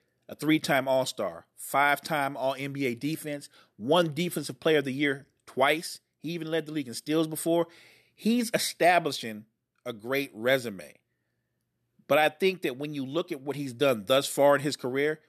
a three time all star, five time all NBA defense, one defensive player of the year twice. He even led the league in steals before. He's establishing a great resume. But I think that when you look at what he's done thus far in his career,